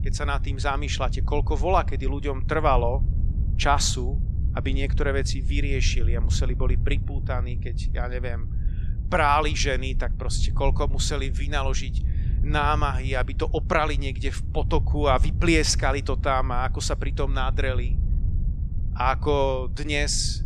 keď sa nad tým zamýšľate, koľko volá, kedy ľuďom trvalo času, aby niektoré veci vyriešili a museli boli pripútaní, keď, ja neviem, práli ženy, tak proste koľko museli vynaložiť námahy, aby to oprali niekde v potoku a vyplieskali to tam a ako sa pritom nádreli. A ako dnes